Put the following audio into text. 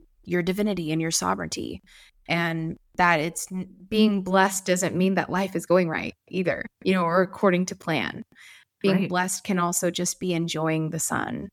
your divinity and your sovereignty. And that it's being blessed doesn't mean that life is going right either, you know, or according to plan. Being right. blessed can also just be enjoying the sun